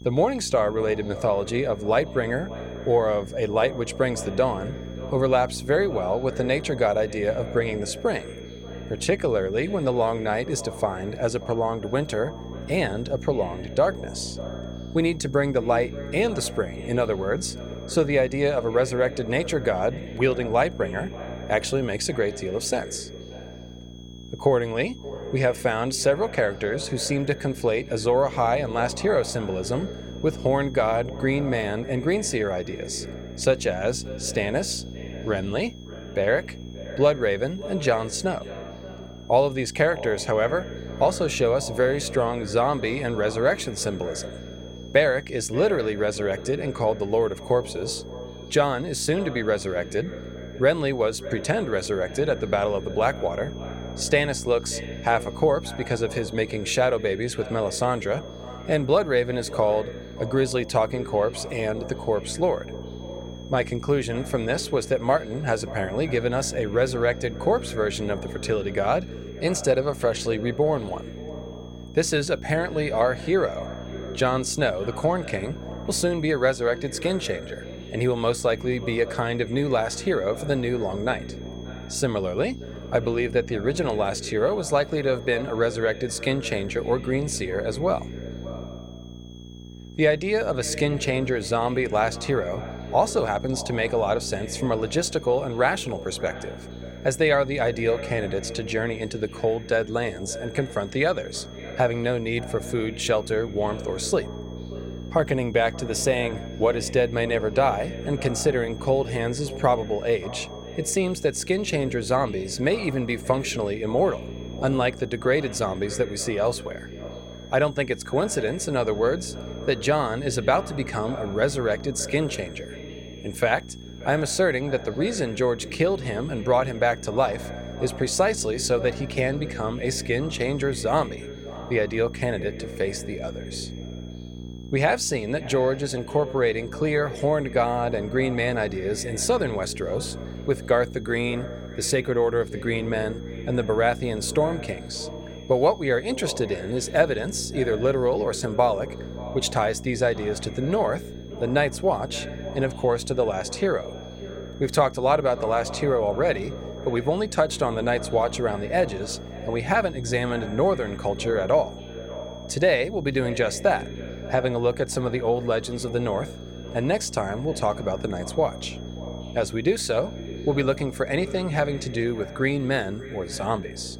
the morning star related mythology of lightbringer or of a light which brings the dawn overlaps very well with the nature god idea of bringing the spring particularly when the long night is defined as a prolonged winter and a prolonged darkness we need to bring the light and the spring in other words so the idea of a resurrected nature god wielding lightbringer actually makes a great deal of sense accordingly we have found several characters who seem to conflate azora high and last hero symbolism with horned god green man and greenseer ideas such as stannis Renly, Barrack, Bloodraven, and Jon Snow—all of these characters, however, also show us very strong zombie and resurrection symbolism. Barrack is literally resurrected and called the Lord of Corpses. Jon is soon to be resurrected. Renly was pretend resurrected at the Battle of the Blackwater. Stannis looks half a corpse because of his making shadow babies with Melisandre, and Bloodraven is called a grizzly talking corpse and the Corpse Lord. My conclusion from this was that Martin has apparently given us a resurrected corpse version of the fertility god instead of a freshly reborn one. This is apparently our hero. Jon Snow, the Corn King, will soon be a resurrected skin changer, and he will most likely be a kind of new last hero for the new long night. Similarly, I believe that the original last hero was likely to have been a resurrected skin changer or green seer as well. The idea of a skin changer zombie last hero also happens to make a lot of sense from a logistical and rational perspective as they are the ideal candidates to journey into the cold dead lands and confront the others having no need for food shelter warmth or sleep. harkening back to the saying what is dead may never die and considering cold hands' is probable age it seems that skin changer zombies may even be functionally immortal unlike the degraded zombies that we see elsewhere i don't think it's coincidence in other words. That John is about to become a resurrected skin changer. In fact, I am asserting that the reason George killed him and brought him back to life is precisely so that he can become a skin changer zombie, the ideal candidate to face the others. We have seen that George is incorporating clear horned god and green man ideas in southern Westeros, with Garth the Green, the Sacred Order of the Green Men, and the Baratheon Storm Kings. But what we are interested in is evidence, either literal or symbolic. Which ties these ideas to the North, the Night's Watch, and of course to the Last Hero. We've talked a lot about the Last Hero already, but we've only touched on the Night's Watch around the edges, and we haven't examined Northern culture at all. Today we'll be doing just that, having a look at some of the old legends of the North, and next time we'll talk about the Night's Watch. As we do so, we'll be looking for anything having to do with green men or zombies.